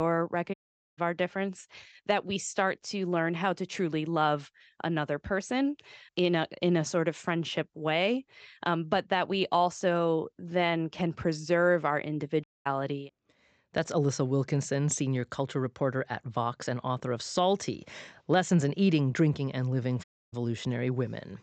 recognition of our difference, that we start to learn how to truly love another person in a in a sort of friendship way. Um, but that we also then can preserve our individuality. That's Alyssa Wilkinson, senior culture reporter at Vox and author of Salty Lessons in Eating, Drinking, and Living from Revolutionary Women.